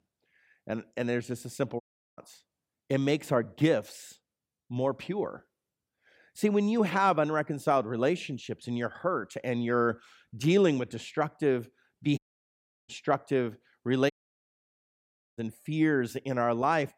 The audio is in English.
And, and there's just a simple response it makes our gifts more pure. See, when you have unreconciled relationships and you're hurt and you're dealing with destructive behaviors destructive relationships and fears in our life.